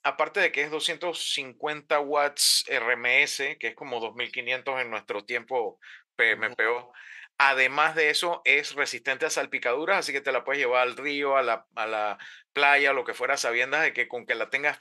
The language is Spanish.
Aparte de que es 250 watts RMS, que es como 2500 en nuestro tiempo, PMPO, además de eso es resistente a salpicaduras, así que te la puedes llevar al río, a la a la playa, lo que fuera, sabiendo de que con que la tengas